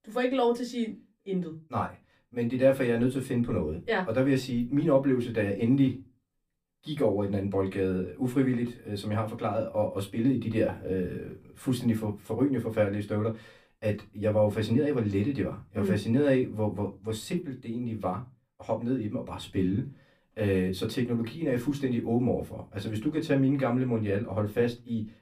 Du får ikke lov til at sige intet. Nej, men det er derfor, jeg er nødt til at finde på noget. Ja. Og der vil jeg sige, at min oplevelse, da jeg endelig gik over i den anden boldgade, ufrivilligt, øh, som jeg har forklaret, og, og spillet i de der øh, fuldstændig for, forrygende, forfærdelige støvler, at jeg var jo fascineret af, hvor lette de var. Jeg var mm. fascineret af, hvor, hvor, hvor simpelt det egentlig var at hoppe ned i dem og bare spille. Øh, så teknologien er jeg fuldstændig åben for. Altså, hvis du kan tage mine gamle mondial og holde fast i